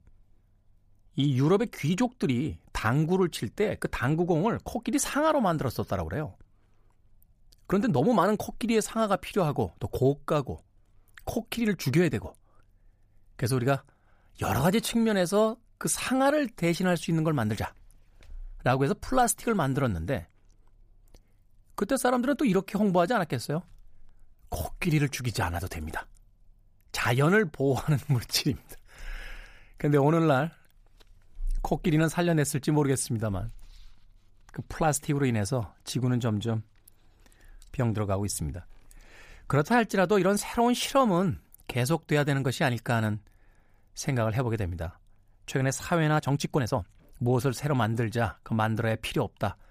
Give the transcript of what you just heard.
이 유럽의 귀족들이 당구를 칠때그 당구공을 코끼리 상아로 만들었었다라고 그래요. 그런데 너무 많은 코끼리의 상아가 필요하고 또 고가고 코끼리를 죽여야 되고, 그래서 우리가 여러 가지 측면에서 그 상아를 대신할 수 있는 걸 만들자라고 해서 플라스틱을 만들었는데 그때 사람들은 또 이렇게 홍보하지 않았겠어요? 코끼리를 죽이지 않아도 됩니다. 자연을 보호하는 물질입니다. 근데 오늘날 코끼리는 살려냈을지 모르겠습니다만, 그 플라스틱으로 인해서 지구는 점점 병 들어가고 있습니다. 그렇다 할지라도 이런 새로운 실험은 계속돼야 되는 것이 아닐까 하는 생각을 해보게 됩니다. 최근에 사회나 정치권에서 무엇을 새로 만들자 그 만들어야 필요